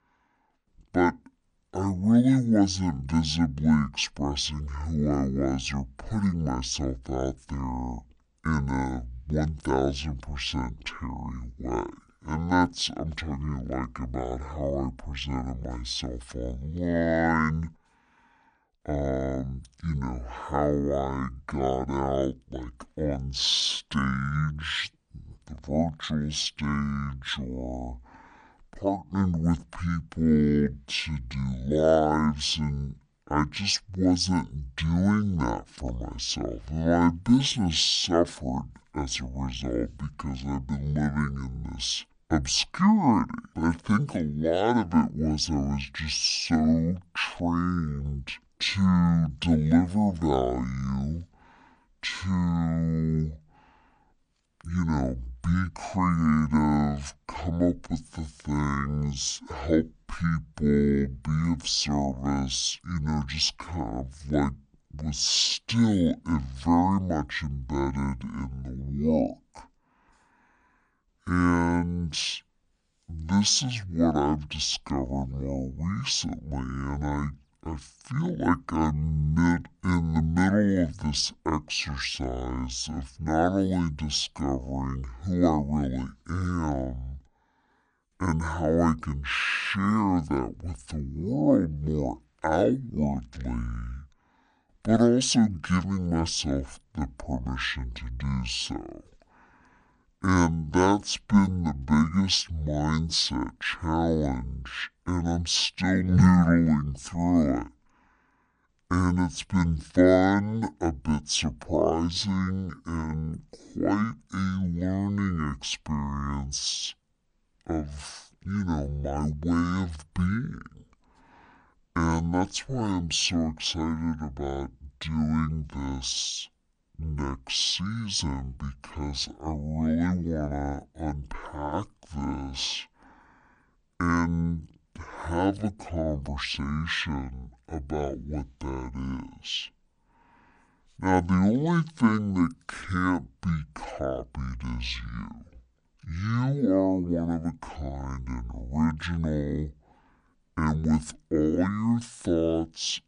but I really wasn't visibly expressing who I was or putting myself out there in a 1000% Terry way. And that's, I'm talking like about how I presented myself online, um, you know, how I got out like on stage, the virtual stage, or partnered with people to do lives. And I just wasn't doing that for myself. And my business suffered as a result because I've been living in this obscurity. But I think a lot of it was I was just so trained to deliver value, to you know, be creative, come up with the things, help people, be of service, you know, just kind of like was still very much embedded in the work. And this is what I've discovered more recently. And I, I feel like I'm mid- in the middle of this exercise of not only discovering who I really am and how I can share that with the world more outwardly, but also giving myself the permission to do so. And that's been the biggest mindset challenge. And I'm still noodling through it and it's been fun, a bit surprising and quite a learning experience of, you know, my way of being. And that's why I'm so excited about doing this next season because I really want to unpack this and have a conversation about what that is. Now, the only thing that can't be copied is you. You are one of a kind and original, and with all your thoughts,